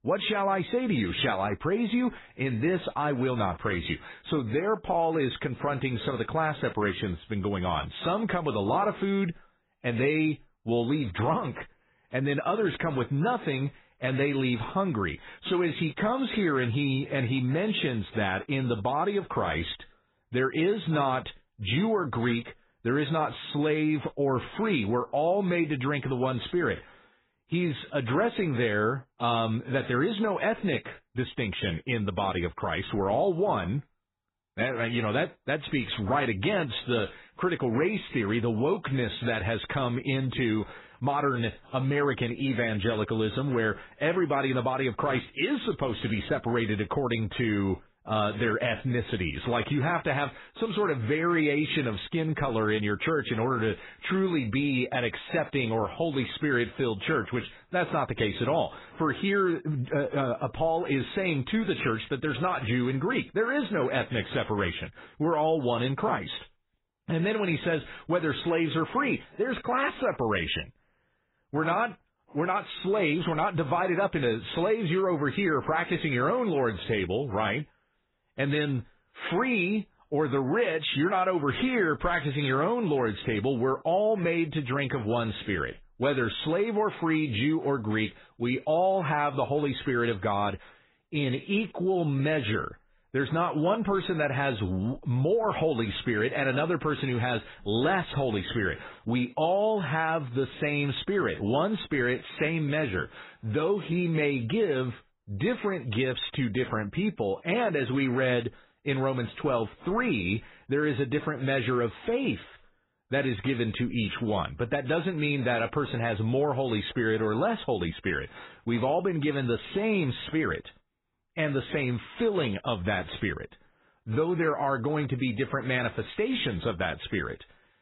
What shall I say to you? Shall I praise you? In this I will not praise you. So there, Paul is confronting some of the class separation that's been going on. Some come with a lot of food and they will leave drunk. And then others come with nothing, and they leave hungry. So as he comes here and he and he mentions that in the body of Christ, there is not Jew or Greek, there is not slave or free. We're all made to drink of the one spirit. He's addressing there um, that there is no ethnic distinction in the body of Christ. We're all one you know that that speaks right against the critical race theory, the wokeness that has come into modern American evangelicalism where everybody in the body of Christ is supposed to be separated according to, uh, their ethnicities like you have to have some sort of variation of skin color in your church in order to truly be an accepting or Holy Spirit filled church, which that's not the case at all. For here, uh, uh, Paul is saying to the church that there's not Jew and Greek. There is no ethnic separation. We're all one in Christ. And then when he says whether slaves are free, there's class separation. We're not we're not slaves. We're not divided up into slaves. You're over here practicing your own Lord's table, right? And then, free or the rich, you're not over here practicing your own Lord's table. We're all made to drink of one spirit. Whether slave or free, Jew or Greek, we all have the Holy Spirit of God in equal measure. There's not one person that has more Holy Spirit and another person who has less Holy Spirit. We all have the same spirit. One spirit, same measure. Though he may give, different gifts to different people and as we read in Romans 12:3 there is a different measure of faith that is given to each one but that doesn't mean that a person has more holy spirit or less holy spirit we've all been given the same spirit and the same filling of that spirit though there are going to be different manifestations of that spirit